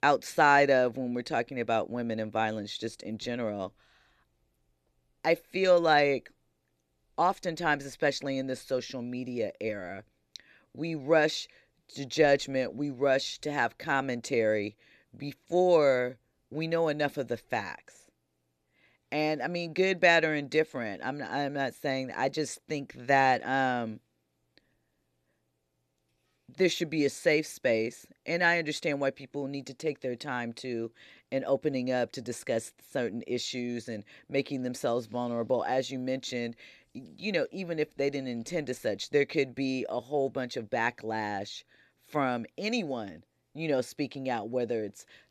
outside of when we're talking about women and violence just in general, I feel like oftentimes, especially in this social media era, we rush to judgment we rush to have commentary before we know enough of the facts and i mean good bad or indifferent i'm, I'm not saying i just think that um there should be a safe space, and I understand why people need to take their time to and opening up to discuss certain issues and making themselves vulnerable. As you mentioned, you know, even if they didn't intend to, such there could be a whole bunch of backlash from anyone, you know, speaking out, whether it's